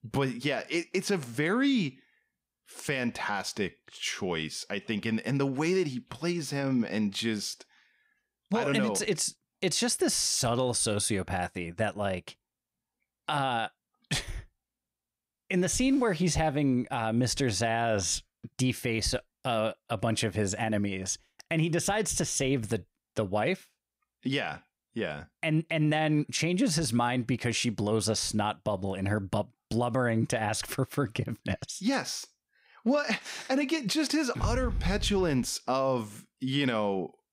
but yeah, it, it's a very fantastic choice, I think, and, and the way that he plays him and just Well, I don't and know. it's it's it's just this subtle sociopathy that like uh in the scene where he's having uh, Mr. Zaz deface a, a bunch of his enemies, and he decides to save the, the wife, yeah, yeah, and and then changes his mind because she blows a snot bubble in her bu- blubbering to ask for forgiveness. Yes. What? And again, just his utter petulance of you know